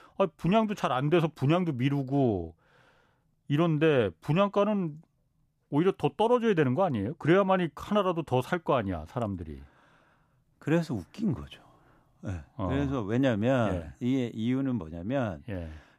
아 분양도 잘안 돼서 분양도 미루고 이런데 분양가는 오히려 더 떨어져야 되는 거 아니에요? 그래야만이 하나라도 더살거 아니야 사람들이. 그래서 웃긴 거죠. 예, 네. 어. 그래서 왜냐하면 예. 이 이유는 뭐냐면,